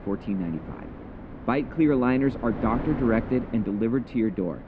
$14.95 bite clear aligners are doctor directed and delivered to your door